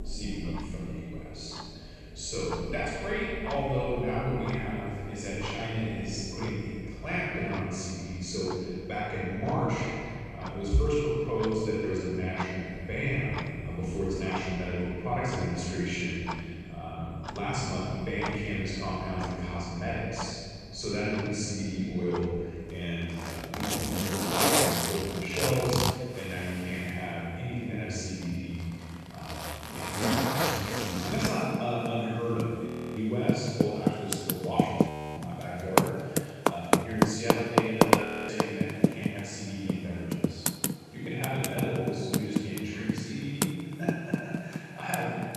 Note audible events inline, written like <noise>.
CBD from the US. So that's great. Although now what we have is that China is putting a clamp down on CBD. So back in March, uh, it was first proposed that there was a national ban uh, before its National Medical Products Administration um, last month banned cannabis compounds in cosmetics. So that includes CBD oil and uh, the leaf. So products have been pulled from the shelves, and now you can't have anything that has CBD um, in cosmetics. And that's not uh, unheard of in U.S. Well, actually, uh, Washington, my backyard uh, here in Seattle, they ended up saying that you can't have CBD in beverages. You can have it in edibles. You just can't drink CBD. <laughs> I have